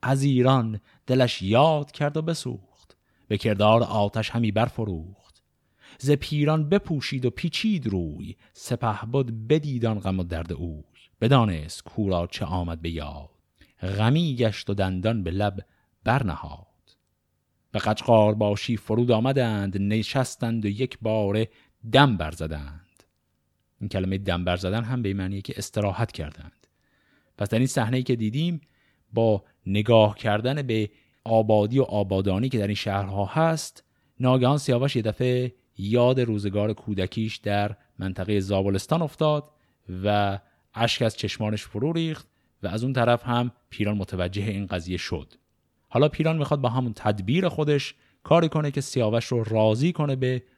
از ایران دلش یاد کرد و بسوخت به کردار آتش همی برفروخت ز پیران بپوشید و پیچید روی سپه بود بدیدان غم و درد اوی، بدانست کورا چه آمد به یاد غمی گشت و دندان به لب برنهاد به قچقار باشی فرود آمدند نشستند و یک بار دم برزدند این کلمه دم زدن هم به معنی که استراحت کردند پس در این صحنه ای که دیدیم با نگاه کردن به آبادی و آبادانی که در این شهرها هست ناگهان سیاوش یه دفعه یاد روزگار کودکیش در منطقه زابلستان افتاد و اشک از چشمانش فرو ریخت و از اون طرف هم پیران متوجه این قضیه شد حالا پیران میخواد با همون تدبیر خودش کاری کنه که سیاوش رو راضی کنه به